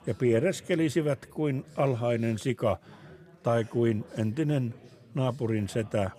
ja piereskelisivät kuin alhainen sika tai kuin entinen naapurin setä,